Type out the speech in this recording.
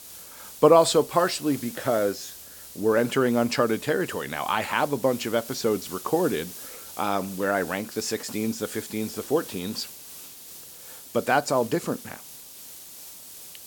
But also partially because we're entering uncharted territory. Now, I have a bunch of episodes recorded um, where I rank the 16s, the 15s, the 14s, but that's all different now.